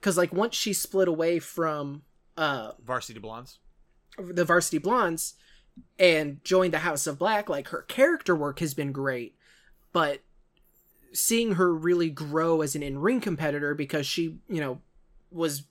like once she split away from uh varsity blondes the varsity blondes and joined the house of black like her character work has been great but seeing her really grow as an in-ring competitor because she you know was